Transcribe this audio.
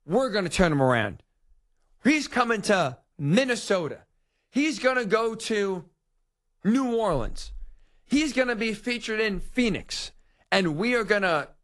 We're going to turn him around. He's coming to Minnesota. He's going to go to New Orleans. He's going to be featured in Phoenix. And we are going to.